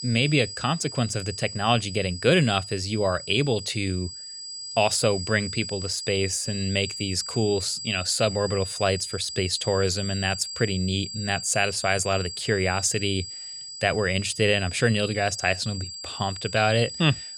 maybe a consequence of the technology getting good enough is you are able to. Also bring people to space and make these cool, you know, suborbital flights for space tourism, and that's pretty neat, and that satisfies a lot of the curiosity that we're interested in. I'm sure Neil deGrasse Tyson will be pumped about it, hmm.